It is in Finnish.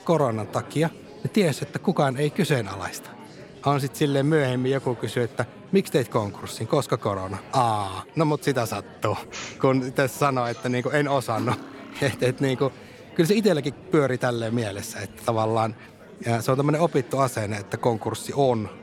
koronan takia, niin tiesi, että kukaan ei kyseenalaista. On sitten silleen myöhemmin joku kysyy, että miksi teit konkurssin, koska korona? Aa, no mutta sitä sattuu, kun tässä sanoi, että niin en osannut. Että, että niin kuin, kyllä se itselläkin pyöri tälleen mielessä, että tavallaan se on tämmöinen opittu asenne, että konkurssi on